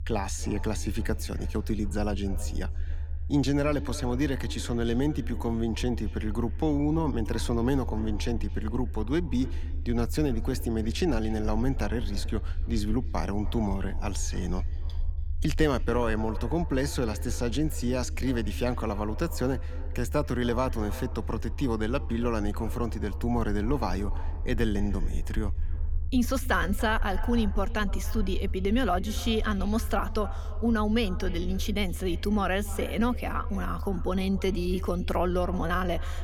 classi e classificazioni che utilizza l'agenzia. In generale possiamo dire che ci sono elementi più convincenti per il gruppo 1, mentre sono meno convincenti per il gruppo 2b, di un'azione di questi medicinali nell'aumentare il rischio di sviluppare un tumore al seno. Il tema però è molto complesso e la stessa agenzia scrive di fianco alla valutazione che è stato rilevato un effetto protettivo della pillola nei confronti del tumore dell'ovaio e dell'endometrio. In sostanza alcuni importanti studi epidemiologici hanno mostrato un aumento dell'incidenza di tumore al seno, che ha una componente di controllo ormonale